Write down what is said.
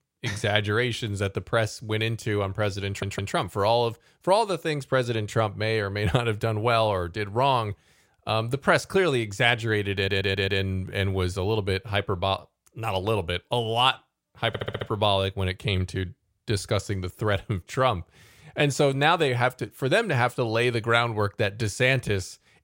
exaggerations that the press went into on president trump for all of for all the things president trump may or may not have done well or did wrong Um, the press clearly exaggerated and and was a little bit hyperbolic not a little bit a lot hyperbolic when it came to discussing the threat of trump and so now they have to for them to have to lay the groundwork that desantis